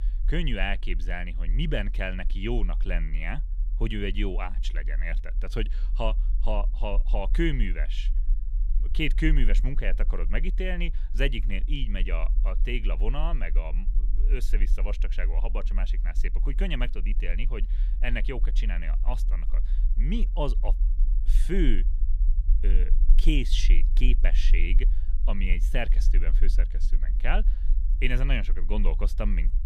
könnyű elképzelni, hogy miben kell neki jónak lennie, hogy ő egy jó ács legyen, érted? Tehát, hogy ha, ha, ha, ha a kőműves, két kőműves munkáját akarod megítélni, az egyiknél így megy a, a tégla vonal, meg a össze-vissza vastagságú, a habacsa másiknál szép, akkor úgy könnyen meg tudod ítélni, hogy ennek jó kell csinálni azt, annak az. Mi az a fő ö, készség, képesség, ami egy szerkesztőben, főszerkesztőben kell. Én ezen nagyon sokat gondolkoztam, mint